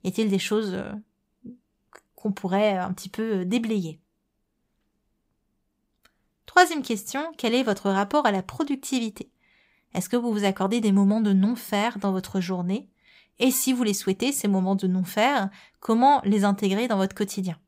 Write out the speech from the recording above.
y a t-il des choses qu'on pourrait un petit peu déblayer? Troisième question, quel est votre rapport à la productivité? Est ce que vous vous accordez des moments de non faire dans votre journée? Et, si vous les souhaitez, ces moments de non faire, comment les intégrer dans votre quotidien?